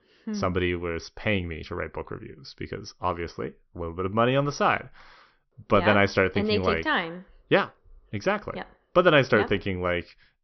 Somebody was paying me to write book reviews because obviously a little bit of money on the side, but yeah. then I started thinking, and they take like, time. yeah, exactly. Yeah. But then I start yeah. thinking, like,